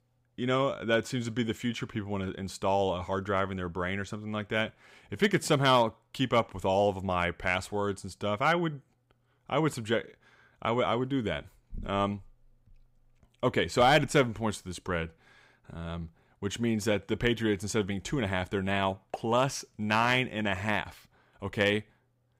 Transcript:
you know that seems to be the future people want to install a hard drive in their brain or something like that if it could somehow keep up with all of my passwords and stuff i would i would subject i would i would do that um, okay so i added seven points to the spread um, which means that the Patriots, instead of being two and a half, they're now plus nine and a half. Okay?